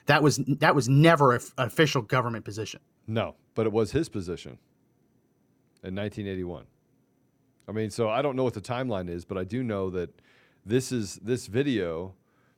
was that was never a f- an official government position. No, but it was his position in 1981. I mean so I don't know what the timeline is but I do know that this is this video